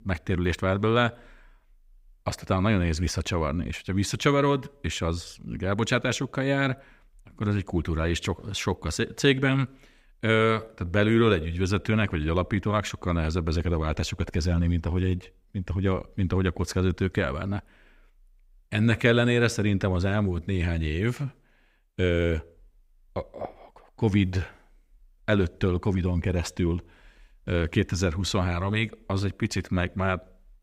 megtérülést vár belőle, azt utána nagyon nehéz visszacsavarni. És ha visszacsavarod, és az elbocsátásokkal jár, akkor ez egy kulturális sok a cégben. Tehát belülről egy ügyvezetőnek vagy egy alapítónak sokkal nehezebb ezeket a váltásokat kezelni, mint ahogy, egy, mint ahogy, a, mint ahogy a kell Ennek ellenére szerintem az elmúlt néhány év a Covid előttől, COVID-on keresztül 2023-ig, az egy picit meg már